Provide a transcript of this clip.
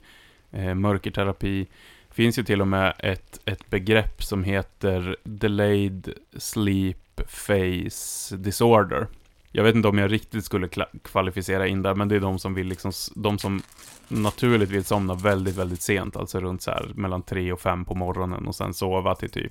mörkerterapi. Det finns ju till och med ett, ett begrepp som heter Delayed Sleep Phase Disorder. Jag vet inte om jag riktigt skulle kvalificera in där, men det är de som, vill liksom, de som naturligt vill somna väldigt, väldigt sent. Alltså runt så här, mellan tre och fem på morgonen och sen sova till